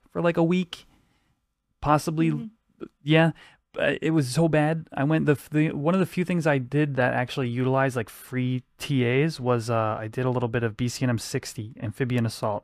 for like a week possibly mm-hmm. yeah it was so bad. I went the, the one of the few things I did that actually utilized like free tas was uh, I did a little bit of BCNM60 amphibian assault,